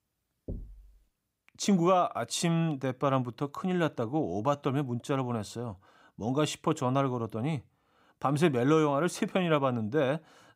친구가 아침 대바람부터 큰일 났다고 오바떠며 문자를 보냈어요. 뭔가 싶어 전화를 걸었더니 밤새 멜로영화를 3편이나 봤는데